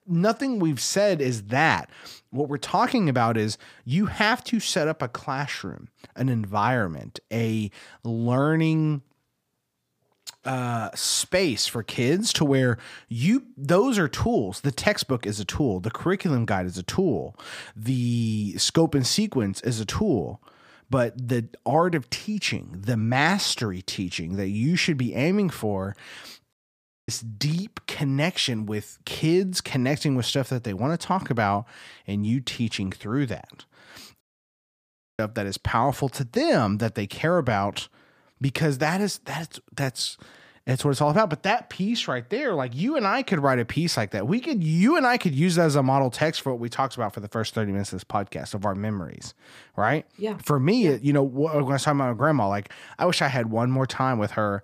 nothing we've said is that. What we're talking about is you have to set up a classroom, an environment, a learning uh, space for kids to where you those are tools. The textbook is a tool. The curriculum guide is a tool. The scope and sequence is a tool. But the art of teaching, the mastery teaching that you should be aiming for this deep connection with kids connecting with stuff that they want to talk about and you teaching through that stuff that is powerful to them that they care about because that is, that's, that's it's what it's all about but that piece right there like you and i could write a piece like that we could you and i could use that as a model text for what we talked about for the first 30 minutes of this podcast of our memories right yeah for me yeah. you know when i was talking about my grandma like i wish i had one more time with her